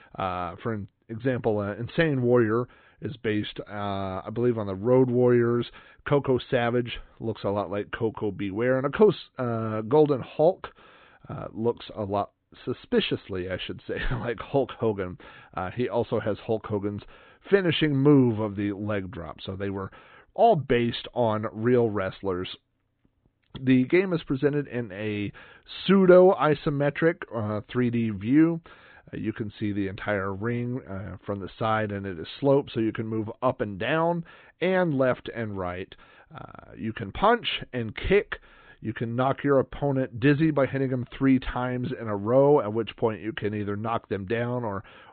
for example, uh, Insane Warrior. Is based, uh I believe, on the Road Warriors. Coco Savage looks a lot like Coco Beware. And a Coast, uh, Golden Hulk uh, looks a lot suspiciously, I should say, like Hulk Hogan. Uh, he also has Hulk Hogan's finishing move of the leg drop. So they were all based on real wrestlers. The game is presented in a pseudo isometric uh, 3D view you can see the entire ring uh, from the side and it is sloped so you can move up and down and left and right uh, you can punch and kick you can knock your opponent dizzy by hitting them three times in a row at which point you can either knock them down or or grab them and try one of the advanced moves you can throw them into the opposite ropes uh, you can throw them over the ropes you can dive off the turnbuckle uh, and land on them with your knees